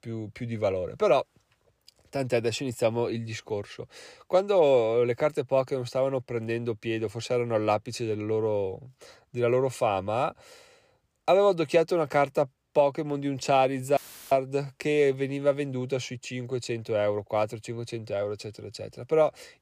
più, più di valore però tant'è adesso iniziamo il discorso quando le carte poche non stavano prendendo piede forse erano all'apice della loro della loro fama avevo adocchiato una carta Pokémon di un Charizard che veniva venduta sui 500 euro, 400-500 euro, eccetera, eccetera. Però